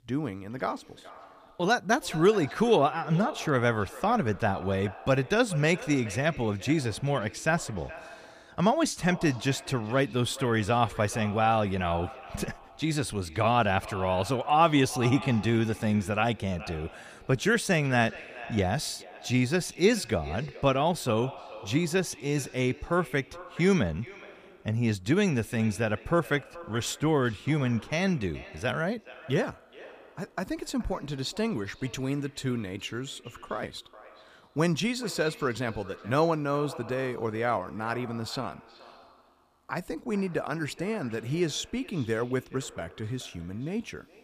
doing in the Gospels. Well, that, that's really cool. I, I'm not sure I've ever thought of it that way, but it does make the example of Jesus more accessible. I'm always tempted just to write those stories off by saying, well, you know, Jesus was God after all. So obviously he can do the things that I can't do. But you're saying that, yes, Jesus is God, but also Jesus is a perfect human and he is doing the things that a perfect, restored human can do. Is that right? Yeah. I, I think it's important to distinguish between the two natures of Christ. When Jesus says, for example, that no one knows the day or the hour, not even the sun, I think we need to understand that he is speaking there with respect to his human nature.